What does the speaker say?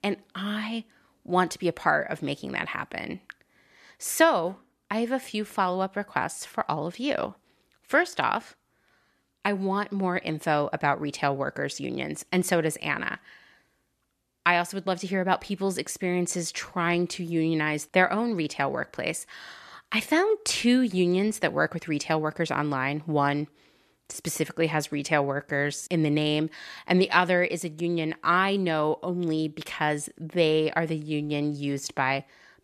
And I. Want to be a part of making that happen. So, I have a few follow up requests for all of you. First off, I want more info about retail workers' unions, and so does Anna. I also would love to hear about people's experiences trying to unionize their own retail workplace. I found two unions that work with retail workers online. One, specifically has retail workers in the name and the other is a union i know only because they are the union used by